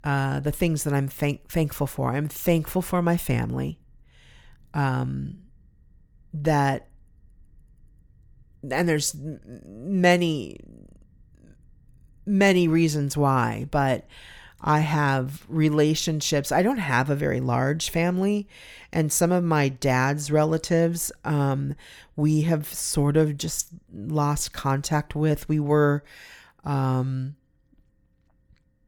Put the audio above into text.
the things that i'm thank- thankful for i'm thankful for my family um, that and there's many Many reasons why, but I have relationships. I don't have a very large family, and some of my dad's relatives, um, we have sort of just lost contact with. We were, um,